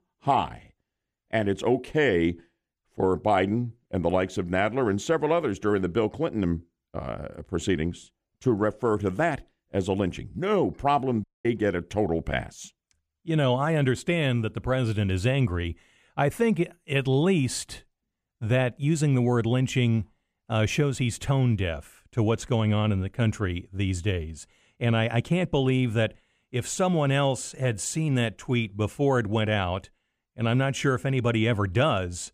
high. And it's okay for Biden and the likes of Nadler and several others during the Bill Clinton uh, proceedings to refer to that as a lynching. No problem. They get a total pass. You know, I understand that the president is angry. I think at least that using the word lynching uh, shows he's tone deaf to what's going on in the country these days. And I, I can't believe that if someone else had seen that tweet before it went out, and I'm not sure if anybody ever does